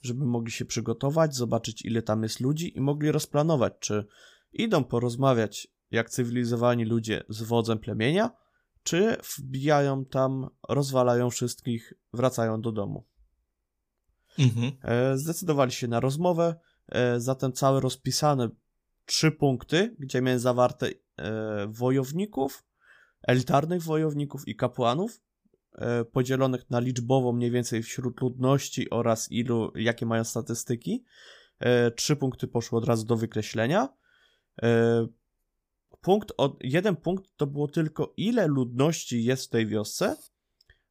żeby mogli się przygotować, zobaczyć, ile tam jest ludzi i mogli rozplanować, czy idą porozmawiać, jak cywilizowani ludzie, z wodzem plemienia, czy wbijają tam, rozwalają wszystkich, wracają do domu. Mhm. Zdecydowali się na rozmowę, zatem cały rozpisane trzy punkty, gdzie miałem zawarte wojowników. Elitarnych wojowników i kapłanów e, podzielonych na liczbowo mniej więcej wśród ludności oraz ilu jakie mają statystyki. E, trzy punkty poszły od razu do wykreślenia. E, punkt od, jeden punkt to było tylko, ile ludności jest w tej wiosce,